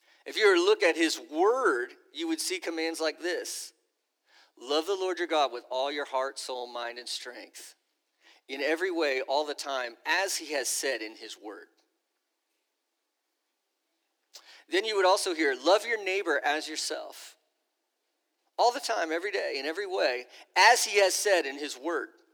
If you were to look at his word, you would see commands like this Love the Lord your God with all your heart, soul, mind, and strength, in every way, all the time, as he has said in his word. Then you would also hear, Love your neighbor as yourself. All the time, every day, in every way, as he has said in his word.